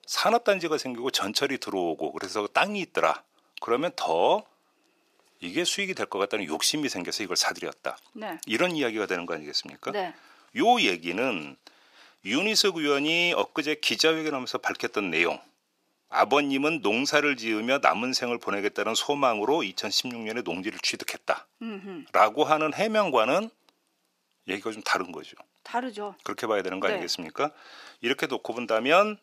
산업단지가 생기고 전철이 들어오고 그래서 땅이 있더라. 그러면 더 이게 수익이 될것 같다는 욕심이 생겨서 이걸 사들였다. 네. 이런 이야기가 되는 거 아니겠습니까? 네. 이 얘기는 유니석 의원이 엊그제 기자회견 하면서 밝혔던 내용. 아버님은 농사를 지으며 남은 생을 보내겠다는 소망으로 2016년에 농지를 취득했다라고 하는 해명과는 얘기가 좀 다른 거죠. 다르죠. 그렇게 봐야 되는 거 네. 아니겠습니까? 이렇게놓 고본다면